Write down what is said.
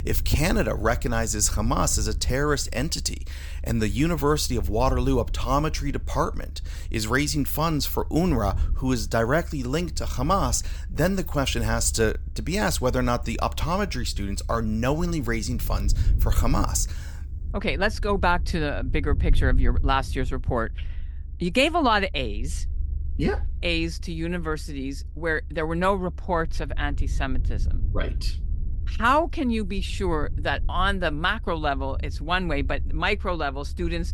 if Canada recognizes Hamas as a terrorist entity and the University of Waterloo optometry department is raising funds for UNRA who is directly linked to Hamas then the question has to, to be asked whether or not the optometry students are Knowingly raising funds for Hamas. Okay, let's go back to the bigger picture of your last year's report. You gave a lot of A's. Yeah. A's to universities where there were no reports of anti Semitism. Right. How can you be sure that on the macro level, it's one way, but micro level, students